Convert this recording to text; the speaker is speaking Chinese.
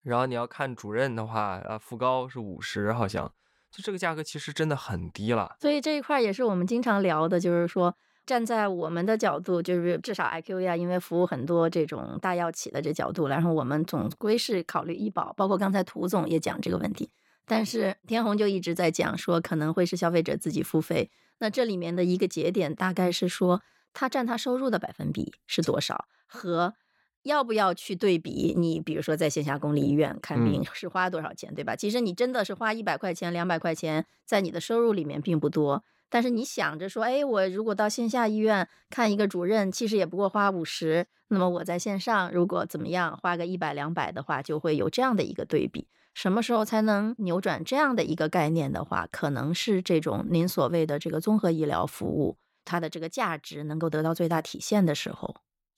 然后你要看主任的话，啊，副高是五十，好像就这个价格其实真的很低了。所以这一块也是我们经常聊的，就是说站在我们的角度，就是至少 IQV 啊，因为服务很多这种大药企的这角度，然后我们总归是考虑医保，包括刚才涂总也讲这个问题。但是天弘就一直在讲说，可能会是消费者自己付费。那这里面的一个节点大概是说，它占他收入的百分比是多少？和。要不要去对比？你比如说，在线下公立医院看病是花多少钱，对吧？其实你真的是花一百块钱、两百块钱，在你的收入里面并不多。但是你想着说，哎，我如果到线下医院看一个主任，其实也不过花五十。那么我在线上，如果怎么样花个一百两百的话，就会有这样的一个对比。什么时候才能扭转这样的一个概念的话，可能是这种您所谓的这个综合医疗服务，它的这个价值能够得到最大体现的时候。